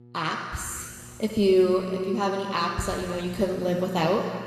apps? If you if you have any apps that you know you couldn't live without,